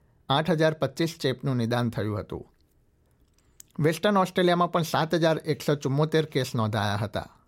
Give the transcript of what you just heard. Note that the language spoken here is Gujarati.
આઠ હજાર ચેપનું નિદાન થયું હતું વેસ્ટર્ન ઓસ્ટ્રેલિયામાં પણ સાત હજાર એકસો ચુમ્મોતેર કેસ નોંધાયા હતા